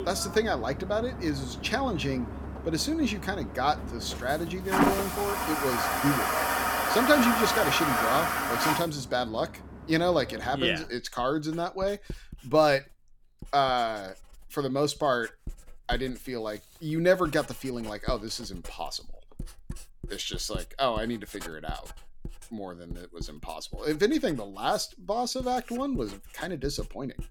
that's the thing i liked about it is it was challenging but as soon as you kind of got the strategy they were going for it was doable sometimes you just got a shitty draw like sometimes it's bad luck you know like it happens yeah. it's cards in that way but uh for the most part i didn't feel like you never got the feeling like oh this is impossible it's just like oh i need to figure it out more than it was impossible if anything the last boss of act 1 was kind of disappointing